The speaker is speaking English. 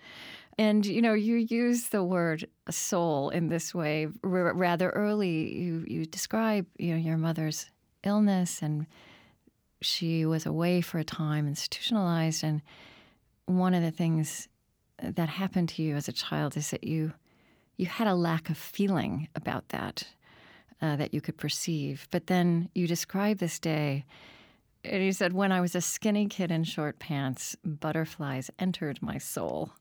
And you know you use the word soul in this way r- rather early. You you describe you know your mother's illness, and she was away for a time, institutionalized. And one of the things that happened to you as a child is that you you had a lack of feeling about that uh, that you could perceive. But then you describe this day. And he said, "When I was a skinny kid in short pants, butterflies entered my soul."